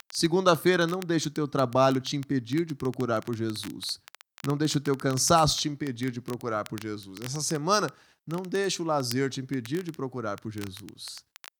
Segunda-feira, não deixe o teu trabalho te impedir de procurar por Jesus. Não deixe o teu cansaço te impedir de procurar por Jesus. Essa semana, não deixe o lazer te impedir de procurar por Jesus.